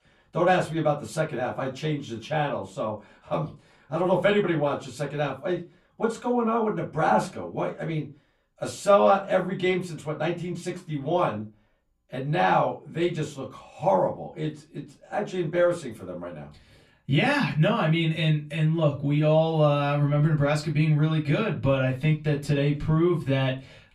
don't ask me about the second half. I changed the channel, so um, I don't know if anybody watched the second half. I, what's going on with Nebraska? Why? I mean. A sellout every game since what 1961, and now they just look horrible. It's it's actually embarrassing for them right now. Yeah, no, I mean, and and look, we all uh, remember Nebraska being really good, but I think that today proved that